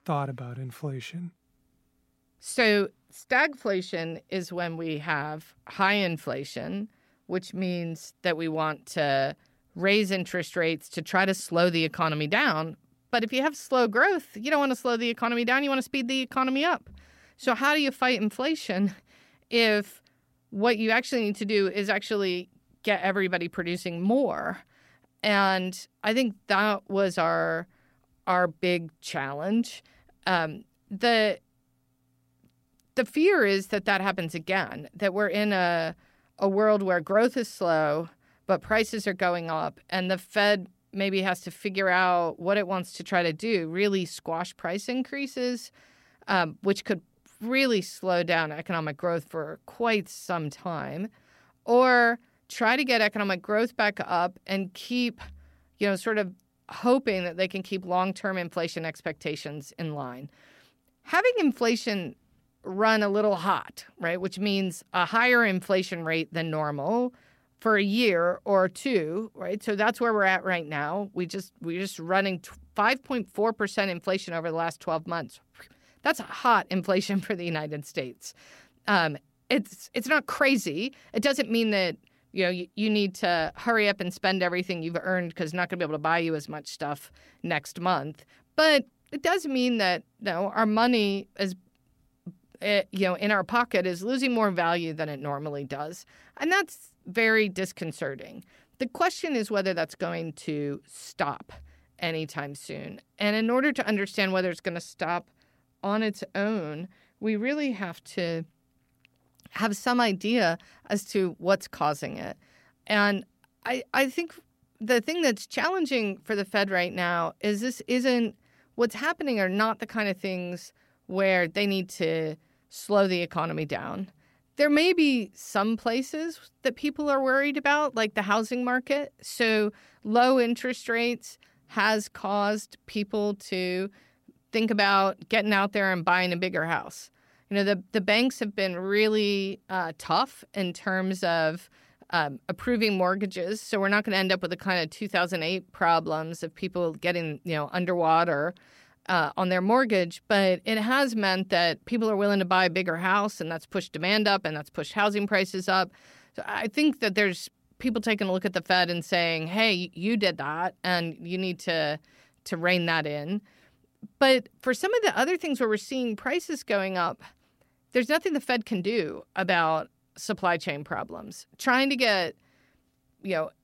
thought about inflation? So, stagflation is when we have high inflation, which means that we want to raise interest rates to try to slow the economy down. But if you have slow growth, you don't want to slow the economy down, you want to speed the economy up. So, how do you fight inflation if what you actually need to do is actually Get everybody producing more. And I think that was our, our big challenge. Um, the, the fear is that that happens again, that we're in a, a world where growth is slow, but prices are going up. And the Fed maybe has to figure out what it wants to try to do really squash price increases, um, which could really slow down economic growth for quite some time. Or Try to get economic growth back up and keep, you know, sort of hoping that they can keep long-term inflation expectations in line. Having inflation run a little hot, right, which means a higher inflation rate than normal for a year or two, right. So that's where we're at right now. We just we're just running five point four percent inflation over the last twelve months. That's hot inflation for the United States. Um, it's it's not crazy. It doesn't mean that. You know, you need to hurry up and spend everything you've earned because not going to be able to buy you as much stuff next month. But it does mean that, you know, our money is, you know, in our pocket is losing more value than it normally does. And that's very disconcerting. The question is whether that's going to stop anytime soon. And in order to understand whether it's going to stop on its own, we really have to have some idea as to what's causing it and I, I think the thing that's challenging for the fed right now is this isn't what's happening are not the kind of things where they need to slow the economy down there may be some places that people are worried about like the housing market so low interest rates has caused people to think about getting out there and buying a bigger house you know, the, the banks have been really uh, tough in terms of um, approving mortgages. So we're not going to end up with the kind of 2008 problems of people getting, you know, underwater uh, on their mortgage. But it has meant that people are willing to buy a bigger house and that's pushed demand up and that's pushed housing prices up. So I think that there's people taking a look at the Fed and saying, hey, you did that and you need to to rein that in. But for some of the other things where we're seeing prices going up. There's nothing the Fed can do about supply chain problems. Trying to get, you know,